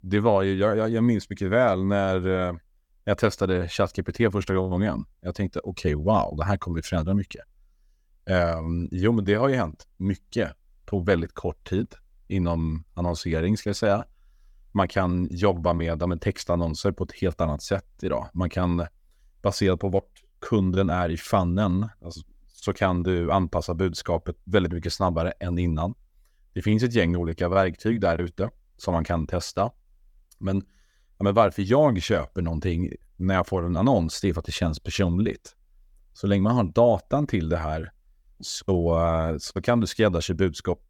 Det var ju, jag, jag minns mycket väl när jag testade ChatGPT första gången. Jag tänkte, okej, okay, wow, det här kommer vi förändra mycket. Um, jo, men det har ju hänt mycket på väldigt kort tid inom annonsering, ska jag säga. Man kan jobba med, med textannonser på ett helt annat sätt idag. Man kan Baserat på vart kunden är i fannen. Alltså, så kan du anpassa budskapet väldigt mycket snabbare än innan. Det finns ett gäng olika verktyg där ute som man kan testa. Men men Varför jag köper någonting när jag får en annons, det är för att det känns personligt. Så länge man har datan till det här så, så kan du skräddarsy budskap